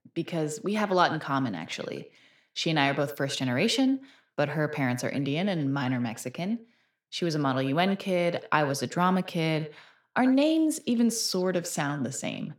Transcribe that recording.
because we have a lot in common. Actually, she and I are both first generation, but her parents are Indian and mine are Mexican. She was a Model UN kid. I was a drama kid. Our names even sort of sound the same.